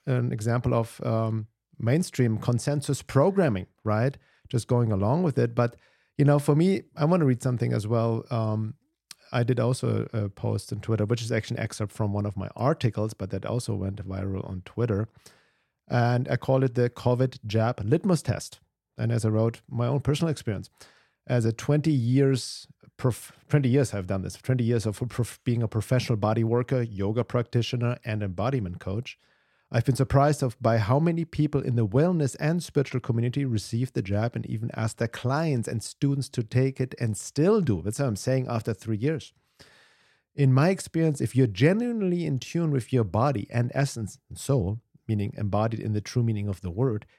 an example of um, mainstream consensus programming, right? Just going along with it, but you know, for me, I want to read something as well. Um, I did also a, a post on Twitter, which is actually an excerpt from one of my articles, but that also went viral on Twitter, and I call it the COVID jab litmus test. And as I wrote, my own personal experience as a twenty years. 20 years I've done this, 20 years of being a professional body worker, yoga practitioner, and embodiment coach. I've been surprised by how many people in the wellness and spiritual community received the jab and even asked their clients and students to take it and still do. That's what I'm saying after three years. In my experience, if you're genuinely in tune with your body and essence and soul, meaning embodied in the true meaning of the word,